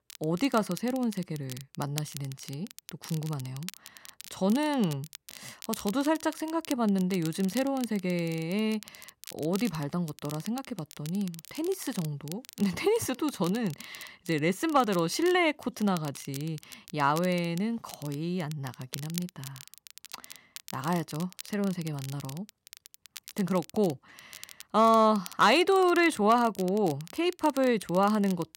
어디 가서 새로운 세계를 만나시는지 또 궁금하네요. 저는 저도 살짝 생각해봤는데 요즘 새로운 세계에. 어디 발당 것더라 생각해봤더니 뭐 테니스 정도. 근데 테니스도 저는 이제 레슨 받으러 실내 코트 나가지 야외는 에 거의 안 나가긴 합니다. 나가야죠 새로운 세계 만나러. 등 그렇고. 어, 아이돌을 좋아하고 케이팝을 좋아하는